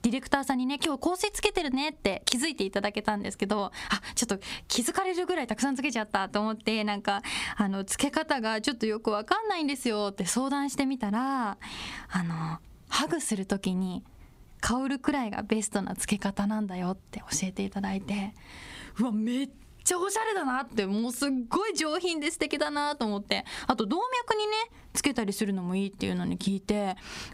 ディレクターさんにね今日香水つけてるねって気づいていただけたんですけどあちょっと気づかれるぐらいたくさんつけちゃったと思ってなんかあのつけ方がちょっとよくわかんないんですよって相談してみたらあのハグする時に香るくらいがベストなつけ方なんだよって教えていただいてうわめっちゃおしゃれだなってもうすっごい上品で素敵だなと思ってあと動脈にねつけたりするのもいいっていうのに聞いて